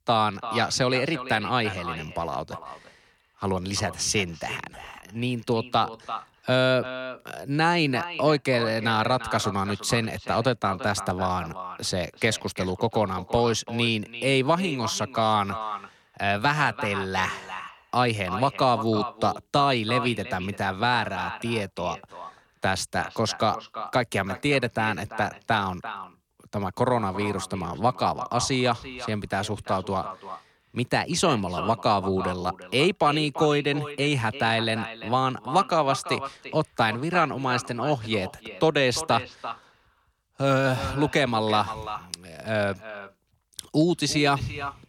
ja se oli erittäin aiheellinen palaute. Haluan lisätä sen tähän. Niin tuota. Ö, näin oikeana ratkaisuna nyt sen, että otetaan tästä vaan se keskustelu kokonaan pois, niin ei vahingossakaan vähätellä aiheen vakavuutta tai levitetä mitään väärää tietoa tästä, koska kaikkia me tiedetään, että tämä on tämä koronavirus, tämä on vakava asia. Siihen pitää suhtautua mitä isoimmalla vakavuudella, ei panikoiden, ei hätäilen, vaan vakavasti ottaen viranomaisten ohjeet todesta öö, lukemalla öö, uutisia,